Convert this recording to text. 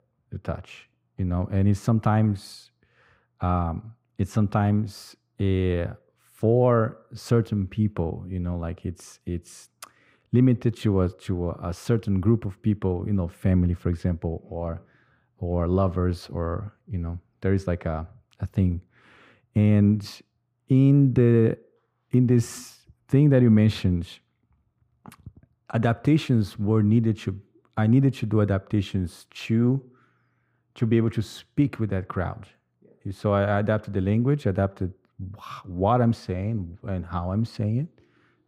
the touch, you know, and it's sometimes, um, it's sometimes uh, for certain people, you know, like it's, it's, limited to a, to a certain group of people you know family for example or or lovers or you know there is like a, a thing and in the in this thing that you mentioned adaptations were needed to i needed to do adaptations to to be able to speak with that crowd yeah. so i adapted the language adapted wh- what i'm saying and how i'm saying it